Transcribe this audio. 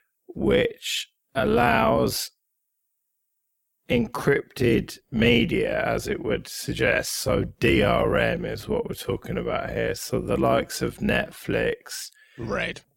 which allows encrypted media, as it would suggest. So, DRM is what we're talking about here. So, the likes of Netflix right.